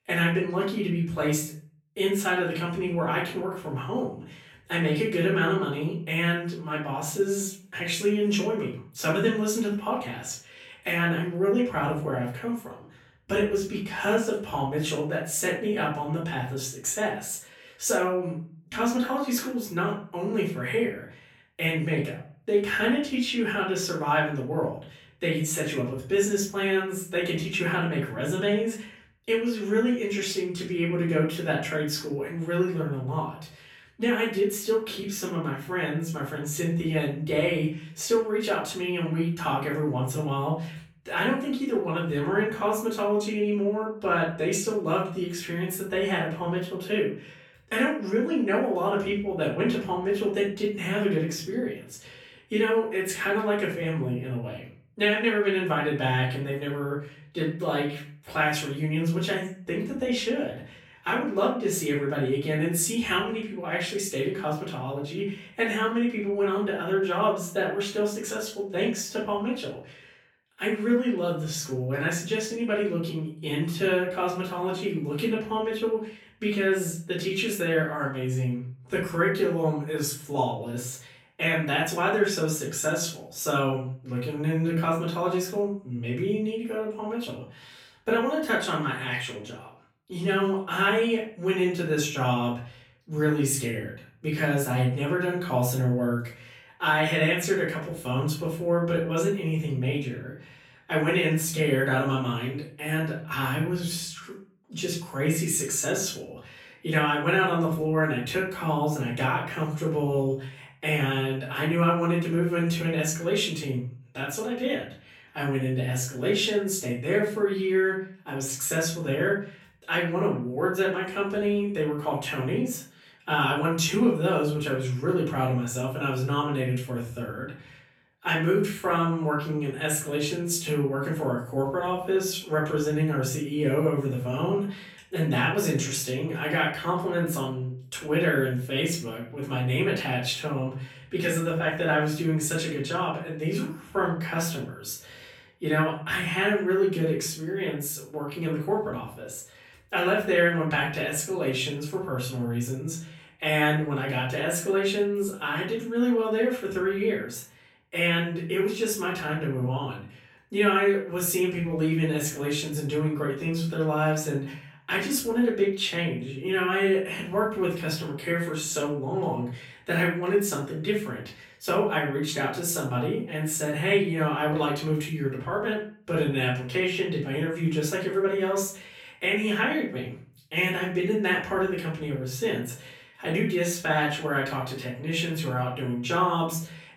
And I've been lucky to be placed inside of the company where I can work from home. I make a good amount of money, and my bosses actually enjoy me. Some of them listen to the podcast, and I'm really proud of where I've come from. But it was because of Paul Mitchell that set me up on the path of success. So, cosmetology schools not only for hair and makeup they kind of teach you how to survive in the world they set you up with business plans they can teach you how to make resumes it was really interesting to be able to go to that trade school and really learn a lot now i did still keep some of my friends my friend cynthia and day still reach out to me and we talk every once in a while i don't think either one of them are in cosmetology anymore but they still loved the experience that they had at paul mitchell too I don't really know a lot of people that went to Paul Mitchell that didn't have a good experience. You know, it's kind of like a family in a way. Now, I've never been invited back and they've never did like class reunions, which I think that they should. I would love to see everybody again and see how many people actually stayed in cosmetology and how many people went on to other jobs that were still successful thanks to Paul Mitchell. I really love the school, and I suggest anybody looking into cosmetology look into Paul Mitchell because the teachers there are amazing. The curriculum is flawless, and that's why they're so successful. So, looking into cosmetology school, maybe you need to go to Paul Mitchell. But I want to touch on my actual job. You know, I went into this job really scared because I had never done call center work. I had answered a couple phones before, but it wasn't anything major. I went in scared out of my mind, and I was just crazy successful. You know, I went out on the floor and I took calls and I got comfortable, and I knew I wanted to move into an escalation team. That's what I did. I went into escalation, stayed there for a year. I was successful there. I won awards at my company, they were called Tony's. Uh, I won two of those, which I was really proud of myself, and I was nominated for a third. I moved from working in escalations to working for a corporate office representing our CEO over the phone, and that was interesting. I got compliments on Twitter and Facebook with my name attached to them because of the fact that I was doing such a good job, and these were from customers. You know, I had a really good experience working in the corporate office. I left there and went back to Escalations for personal reasons. And when I got to Escalations, I did really well there for three years. And it was just my time to move on. You know, I was seeing people leaving Escalations and doing great things with their lives. And I just wanted a big change. You know, I had worked with customer care for so long that I wanted something different. So I reached out to somebody and said, hey, you know, I would like to move to your department, put in an application, did my interview just like everybody else, and he hired me. And I've been in that part of the company ever since. I do dispatch where I talk to technicians who are out doing jobs,